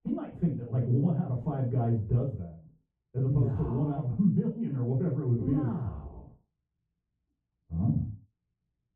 he might think that like one out of 5 guys does that as opposed no. to one out of a million or whatever it would be wow no. oh.